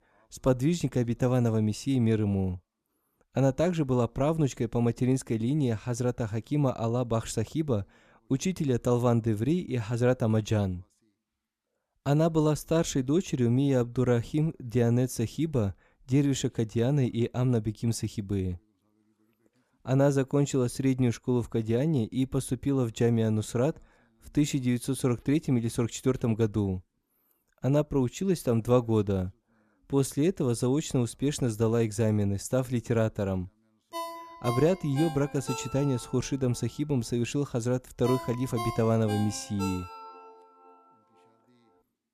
сподвижника обетованного Мессии Мир ему. Она также была правнучкой по материнской линии Хазрата Хакима Алла Бахш Сахиба, учителя Талван Деври и Хазрата Маджан. Она была старшей дочерью Мия Абдурахим Дианет Сахиба, Дервиша Кадианы и Амна Беким Сахибы. Она закончила среднюю школу в Кадиане и поступила в Джами в 1943 или 1944 году. Она проучилась там два года. После этого заочно успешно сдала экзамены, став литератором. Обряд ее бракосочетания с Хушидом Сахибом совершил Хазрат Второй Халиф Абитаванова Мессии.